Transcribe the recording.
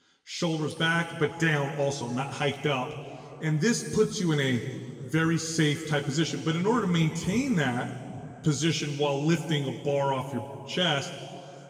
shoulders back but down also not hiked up and this puts you in a very safe tight position but in order to maintain that position while lifting a bar off your chest